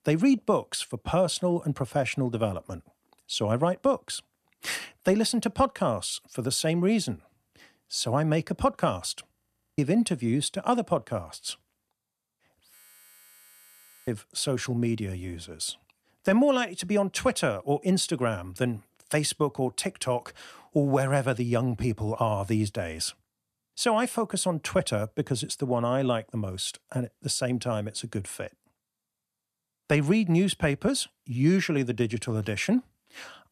They read books for personal and professional development. So, I write books. They listen to podcasts for the same reason. So, I make a podcast. give interviews to other podcasts. massive social media users. They're more likely to be on Twitter or Instagram than Facebook or TikTok or wherever the young people are these days. So I focus on Twitter because it's the one I like the most and at the same time it's a good fit. They read newspapers, usually the digital edition.